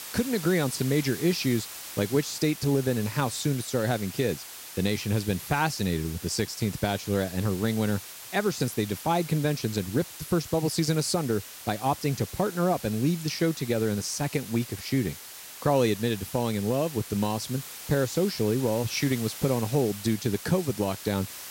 couldn't agree on some major issues. Like which state to live in and how soon to start having kids. The nation has been fascinated with the 16th Bachelorette and her ring winner ever since they defied conventions and ripped the first bubble season asunder by opting to partner up and leave the show together in the second week of shooting. Crawley admitted to falling in love with the Mossman parasocially while shooting was put on hold due to the COVID lockdown,